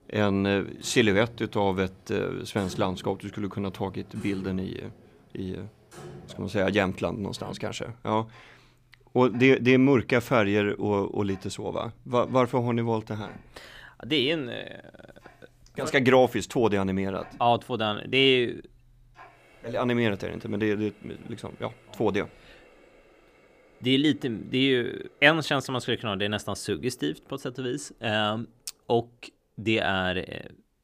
en silhuett av ett eh, svenskt landskap. Du skulle kunna tagit bilden i i. Ska man säga Jämtland någonstans kanske? Ja Och det, det är mörka färger och, och lite så va? Var, varför har ni valt det här? Ja, det är en... Äh, Ganska vad? grafiskt, 2D-animerat Ja, 2D, det är ju... Eller animerat är det inte, men det är liksom, ja, 2D ja. Det är lite, det är ju en känsla man skulle kunna ha, det är nästan suggestivt på ett sätt och vis ehm, Och det är